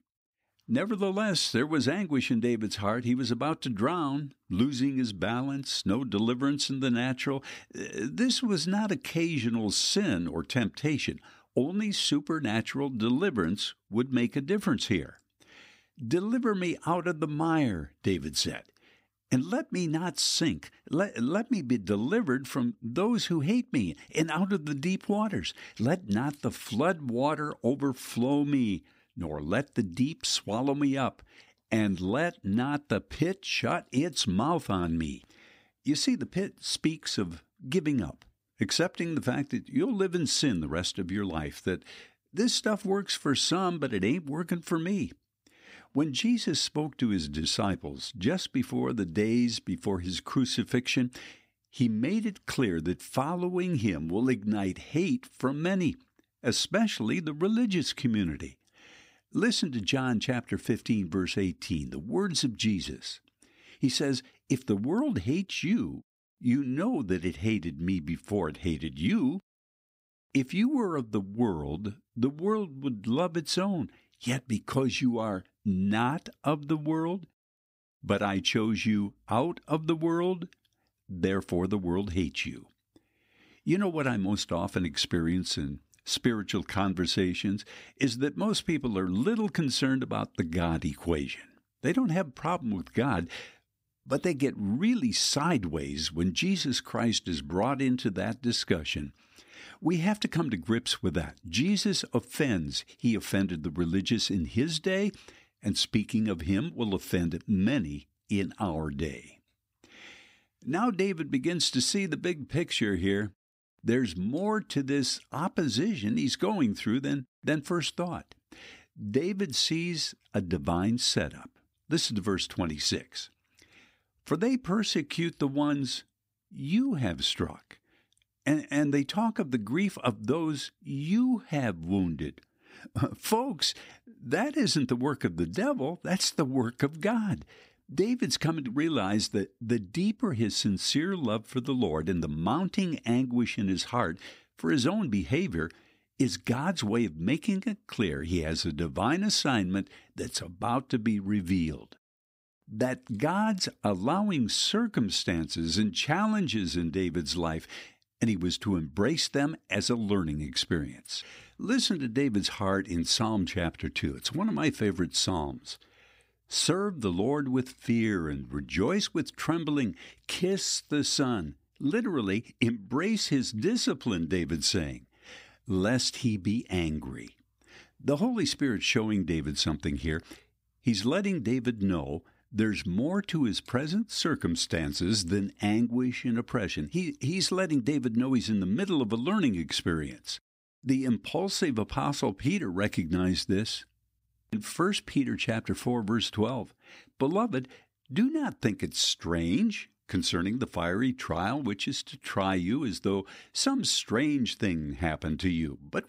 Nevertheless, there was anguish in David's heart. He was about to drown, losing his balance, no deliverance in the natural. This was not occasional sin or temptation. Only supernatural deliverance would make a difference here. Deliver me out of the mire, David said. And let me not sink. Let, let me be delivered from those who hate me and out of the deep waters. Let not the flood water overflow me, nor let the deep swallow me up. And let not the pit shut its mouth on me. You see, the pit speaks of giving up, accepting the fact that you'll live in sin the rest of your life, that this stuff works for some, but it ain't working for me. When Jesus spoke to his disciples just before the days before his crucifixion, he made it clear that following him will ignite hate from many, especially the religious community. Listen to John chapter 15 verse 18, the words of Jesus. He says, "If the world hates you, you know that it hated me before it hated you. If you were of the world, the world would love its own. Yet because you are not of the world but i chose you out of the world therefore the world hates you. you know what i most often experience in spiritual conversations is that most people are little concerned about the god equation they don't have a problem with god but they get really sideways when jesus christ is brought into that discussion we have to come to grips with that jesus offends he offended the religious in his day. And speaking of him will offend many in our day. Now, David begins to see the big picture here. There's more to this opposition he's going through than, than first thought. David sees a divine setup. This is verse 26 For they persecute the ones you have struck, and, and they talk of the grief of those you have wounded. Folks, that isn't the work of the devil, that's the work of God. David's coming to realize that the deeper his sincere love for the Lord and the mounting anguish in his heart for his own behavior is God's way of making it clear he has a divine assignment that's about to be revealed. That God's allowing circumstances and challenges in David's life. And he was to embrace them as a learning experience. Listen to David's heart in Psalm chapter 2. It's one of my favorite Psalms. Serve the Lord with fear and rejoice with trembling. Kiss the Son. Literally, embrace his discipline, David's saying, lest he be angry. The Holy Spirit's showing David something here. He's letting David know. There's more to his present circumstances than anguish and oppression. He, he's letting David know he's in the middle of a learning experience. The impulsive Apostle Peter recognized this. In 1 Peter chapter 4, verse 12 Beloved, do not think it strange concerning the fiery trial which is to try you as though some strange thing happened to you, but